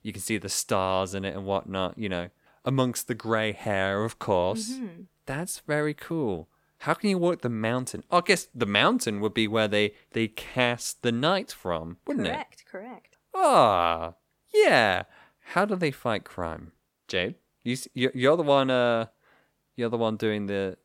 you can see the stars in it and whatnot you know amongst the grey hair of course mm-hmm. that's very cool how can you walk the mountain oh, i guess the mountain would be where they they cast the night from wouldn't correct, it correct correct ah yeah how do they fight crime, Jade? You you're the one. Uh, you're the one doing the,